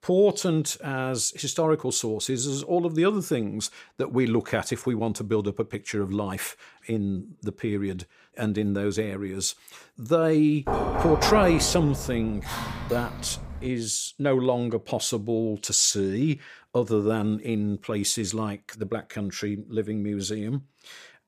as historical sources, as all of the other things that we look at if we want to build up a picture of life in the period and in those areas, they portray something that is no longer possible to see other than in places like the Black Country Living Museum.